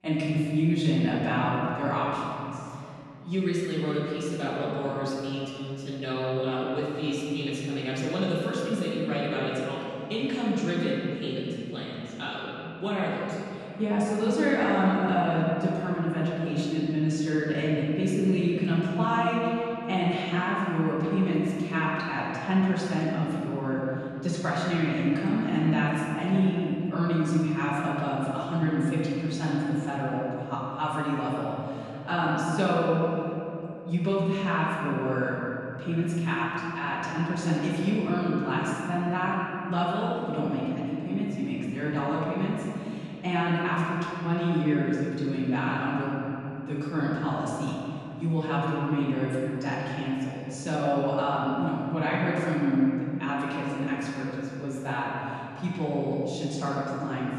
and confusion about their options you recently wrote a piece about what borrowers need to know uh, with these payments coming up so one of the first things that you write about it's called income driven payment plans uh, what are those yeah so those are um, uh, department of education administered and basically you can apply and have your payments capped at 10% of your discretionary income, and that's any earnings you have above 150% of the federal po- poverty level. Um, so you both have your payments capped at 10%. If you earn less than that level, you don't make any payments, you make zero dollar payments. And after 20 years of doing that, under the current policy, you will have the remainder of your debt canceled. So, um, you know, what I heard from advocates and experts was that people should start applying